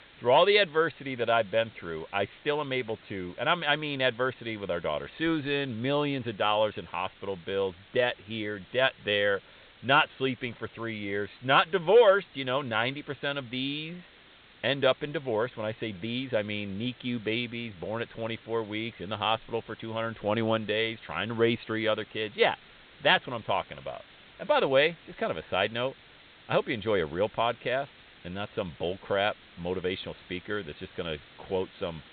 through all the adversity that I've been through, I still am able to, and I'm, I mean adversity with our daughter Susan, millions of dollars in hospital bills, debt here, debt there, not sleeping for three years, not divorced, you know, 90% of these. End up in divorce. When I say these, I mean NICU babies born at 24 weeks, in the hospital for 221 days, trying to raise three other kids. Yeah, that's what I'm talking about. And by the way, just kind of a side note. I hope you enjoy a real podcast and not some bullcrap motivational speaker that's just gonna quote some